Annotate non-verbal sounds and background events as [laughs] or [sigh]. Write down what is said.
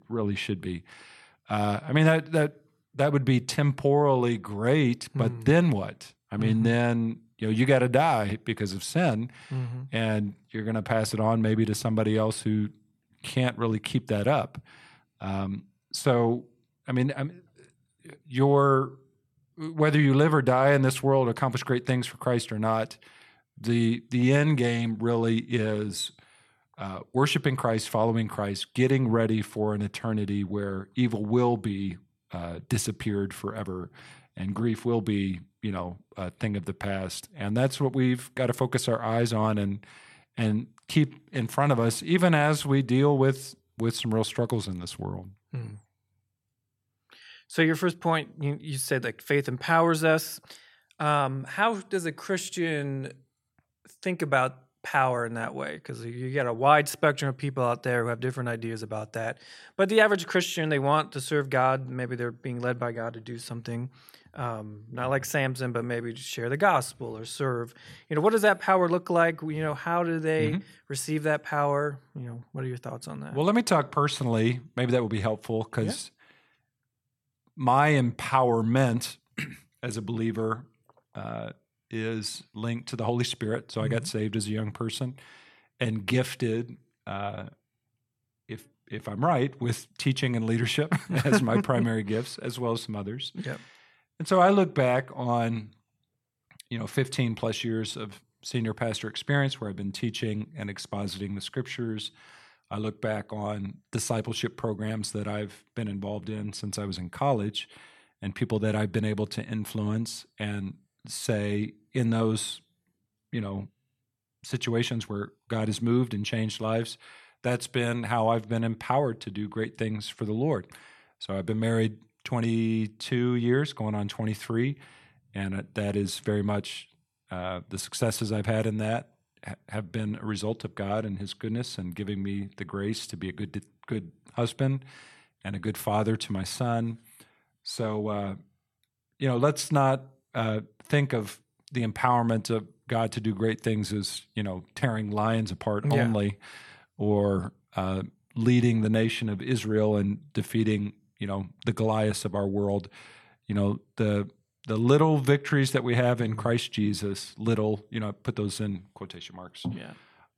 really should be uh, i mean that that that would be temporally great but mm-hmm. then what i mean mm-hmm. then you know you got to die because of sin mm-hmm. and you're gonna pass it on maybe to somebody else who can't really keep that up. Um, so, I mean, I'm mean, your whether you live or die in this world, accomplish great things for Christ or not, the the end game really is uh, worshiping Christ, following Christ, getting ready for an eternity where evil will be uh, disappeared forever, and grief will be you know a thing of the past. And that's what we've got to focus our eyes on and and keep in front of us even as we deal with with some real struggles in this world mm. so your first point you, you said like faith empowers us um, how does a christian think about Power in that way because you got a wide spectrum of people out there who have different ideas about that. But the average Christian, they want to serve God. Maybe they're being led by God to do something, um, not like Samson, but maybe to share the gospel or serve. You know, what does that power look like? You know, how do they mm-hmm. receive that power? You know, what are your thoughts on that? Well, let me talk personally. Maybe that will be helpful because yeah. my empowerment [clears throat] as a believer. Uh, is linked to the Holy Spirit, so I mm-hmm. got saved as a young person, and gifted. Uh, if if I'm right, with teaching and leadership [laughs] as my primary [laughs] gifts, as well as some others. Yeah, and so I look back on, you know, 15 plus years of senior pastor experience, where I've been teaching and expositing the Scriptures. I look back on discipleship programs that I've been involved in since I was in college, and people that I've been able to influence and say in those you know situations where god has moved and changed lives that's been how i've been empowered to do great things for the lord so i've been married 22 years going on 23 and that is very much uh, the successes i've had in that have been a result of god and his goodness and giving me the grace to be a good good husband and a good father to my son so uh, you know let's not uh, think of the empowerment of God to do great things as you know tearing lions apart yeah. only, or uh, leading the nation of Israel and defeating you know the Goliath of our world. You know the the little victories that we have in Christ Jesus, little you know put those in quotation marks. Yeah, uh,